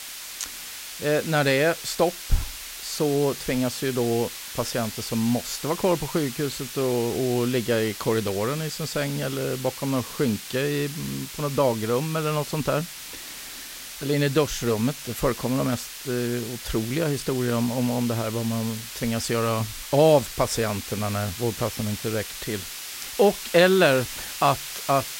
När det är stopp så tvingas ju då patienter som måste vara kvar på sjukhuset och, och ligga i korridoren i sin säng eller bakom någon skynke i, på något dagrum eller något sånt där. Eller in i duschrummet, det förekommer de mest otroliga historier om, om, om det här vad man tvingas göra av patienterna när vårdplatsen inte räcker till. Och eller att, att